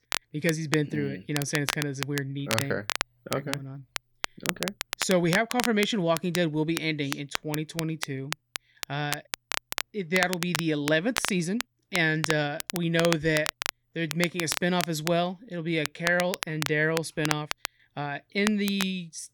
because he's been through mm-hmm. it. You know, saying it's kind of a weird neat okay. thing right, okay. going on. Okay so we have confirmation walking dead will be ending in 2022 uh, it, that'll be the 11th season and uh, we know that they're making a spin-off as well it'll be a carol and daryl spinoff. off uh, in the